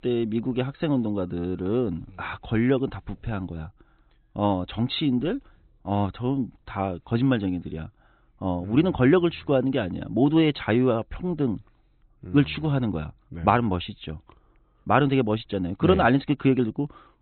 8대 미국의 학생 운동가들은, 아, 권력은 다 부패한 거야. 어, 정치인들? 어, 저건 다 거짓말쟁이들이야. 어, 우리는 권력을 추구하는 게 아니야. 모두의 자유와 평등, 을 추구하는 거야. 네. 말은 멋있죠. 말은 되게 멋있잖아요. 그런 네. 알림스키 그 얘기를 듣고,